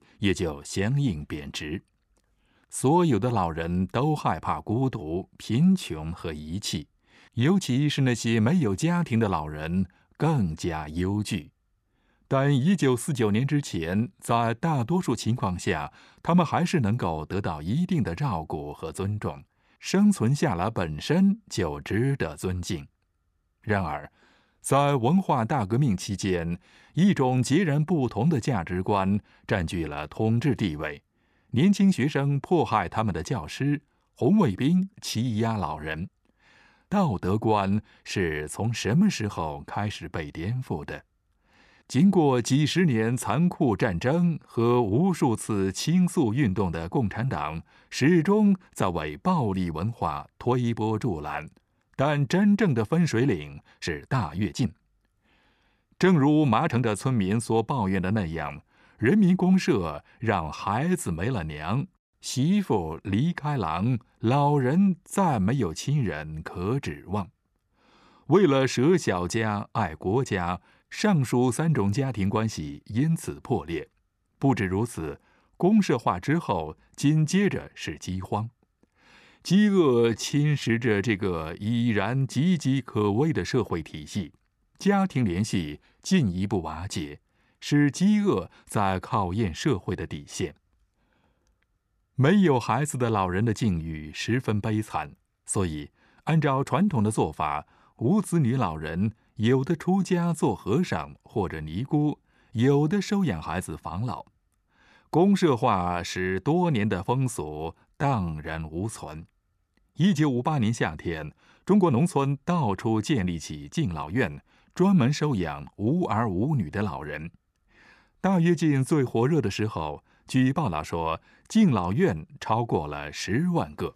也就相应贬值。所有的老人都害怕孤独、贫穷和遗弃，尤其是那些没有家庭的老人更加忧惧。在1949年之前，在大多数情况下，他们还是能够得到一定的照顾和尊重，生存下来本身就值得尊敬。然而，在文化大革命期间，一种截然不同的价值观占据了统治地位。年轻学生迫害他们的教师，红卫兵欺压老人。道德观是从什么时候开始被颠覆的？经过几十年残酷战争和无数次倾诉运动的共产党，始终在为暴力文化推波助澜。但真正的分水岭是大跃进。正如麻城的村民所抱怨的那样，人民公社让孩子没了娘，媳妇离开郎，老人再没有亲人可指望。为了舍小家爱国家。上述三种家庭关系因此破裂。不止如此，公社化之后紧接着是饥荒，饥饿侵蚀着这个已然岌岌可危的社会体系，家庭联系进一步瓦解，使饥饿在考验社会的底线。没有孩子的老人的境遇十分悲惨，所以按照传统的做法。无子女老人，有的出家做和尚或者尼姑，有的收养孩子防老。公社化使多年的风俗荡然无存。一九五八年夏天，中国农村到处建立起敬老院，专门收养无儿无女的老人。大跃进最火热的时候，据报道说，敬老院超过了十万个。